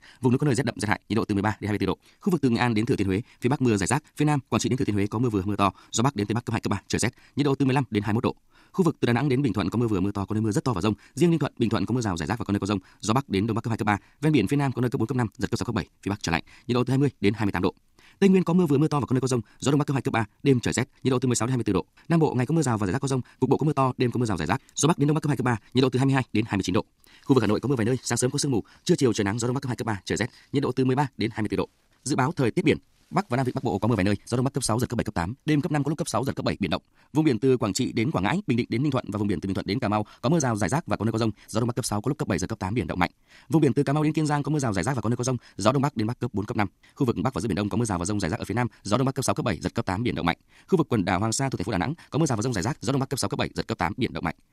Vùng núi có nơi rét đậm, rét hại, nhiệt độ từ 13 đến 24 độ. Khu vực từ Nghệ An đến Thừa Thiên Huế, phía Bắc mưa rải rác, phía Nam, Quảng Trị đến Thừa Thiên Huế có mưa vừa, mưa to, gió Bắc đến Tây Bắc cấp 2, cấp 3, trời rét, nhiệt độ từ 15 đến 21 độ. Khu vực từ Đà Nẵng đến Bình Thuận có mưa vừa mưa to, có nơi mưa rất to và rông. Riêng Ninh Thuận, Bình Thuận có mưa rào rải rác và có nơi có rông. Gió Bắc đến Đông Bắc cấp 2, cấp 3. Ven biển phía Nam có nơi cấp 4, cấp 5, giật cấp 6, cấp 7. Phía Bắc trở lạnh, nhiệt độ từ 20 đến 28 độ. Tây Nguyên có mưa vừa mưa to và có nơi có rông. Gió Đông Bắc cấp 2, cấp 3, đêm trời rét, nhiệt độ từ 16 đến 24 độ. Nam Bộ ngày có mưa rào và rải rác có rông, cục bộ có mưa to, đêm có mưa rào rải rác, gió bắc đến đông bắc cấp 2 cấp 3, nhiệt độ từ 22 đến 29 độ. Khu vực Hà Nội có mưa vài nơi, sáng sớm có sương mù, trưa chiều trời nắng, gió đông bắc cấp 2 cấp 3, trời rét, nhiệt độ từ 13 đến 24 độ. Dự báo thời tiết biển, Bắc và Nam Vịnh Bắc Bộ có mưa vài nơi, gió đông bắc cấp 6 giật cấp 7 cấp 8, đêm cấp 5 có lúc cấp 6 giật cấp 7 biển động. Vùng biển từ Quảng Trị đến Quảng Ngãi, Bình Định đến Ninh Thuận và vùng biển từ Bình Thuận đến Cà Mau có mưa rào, rải rác và có nơi có rông. Gió Đông Bắc cấp 6 có lúc cấp 7 giờ cấp 8 biển động mạnh. Vùng biển từ Cà Mau đến Kiên Giang có mưa rào, rải rác và có nơi có rông. Gió Đông Bắc đến Bắc cấp 4, cấp 5. Khu vực Bắc và giữa Biển Đông có mưa rào và rông rải rác ở phía Nam. Gió Đông Bắc cấp 6, cấp 7, giật cấp 8 biển động mạnh. Khu vực quần đảo Hoàng Sa thuộc thành phố Đà Nẵng có mưa rào và rông rải rác, gió đông bắc cấp 6 cấp 7 giật cấp 8 biển động mạnh.